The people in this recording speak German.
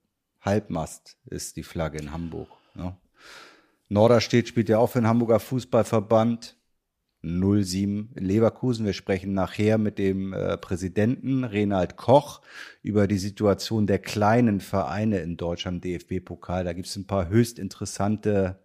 Halbmast ist die Flagge in Hamburg. Ne? Norderstedt spielt ja auch für den Hamburger Fußballverband. 07 in Leverkusen. Wir sprechen nachher mit dem äh, Präsidenten Renald Koch über die Situation der kleinen Vereine in Deutschland DFB-Pokal. Da gibt es ein paar höchst interessante.